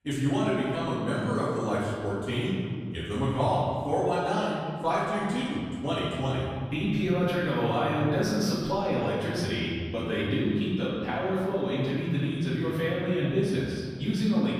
If you want to become a member of the life support team, give them a call. 419 522 2020. BP Electric of Ohio doesn't supply electricity, but they do keep the power flowing to meet the needs of your family and business. Using only